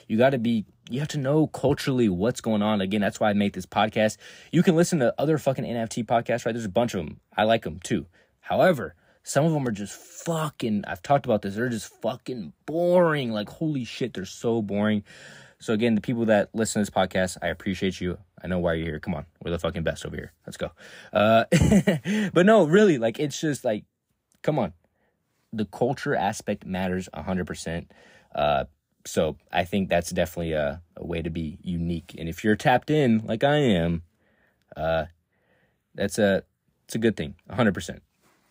you got to be you have to know culturally what's going on again that's why i make this podcast you can listen to other fucking nft podcasts right there's a bunch of them i like them too however some of them are just fucking I've talked about this. they're just fucking boring, like holy shit, they're so boring. So again, the people that listen to this podcast, I appreciate you. I know why you're here. come on, we're the fucking best over here. Let's go. Uh, but no really, like it's just like, come on, the culture aspect matters a hundred percent. so I think that's definitely a, a way to be unique. and if you're tapped in like I am, uh, that's a it's a good thing, 100 percent.